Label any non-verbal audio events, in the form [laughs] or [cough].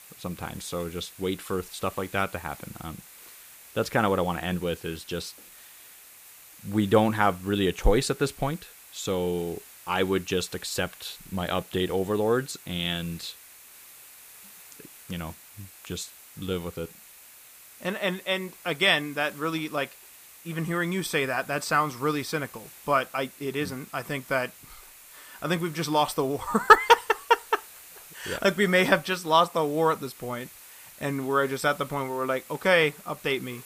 sometimes. So just wait for stuff like that to happen. Um, that's kind of what I want to end with is just we don't have really a choice at this point. So I would just accept my update overlords and you know, just live with it. And and and again, that really like even hearing you say that that sounds really cynical but I, it mm. isn't i think that i think we've just lost the war [laughs] yeah. like we may have just lost the war at this point and we're just at the point where we're like okay update me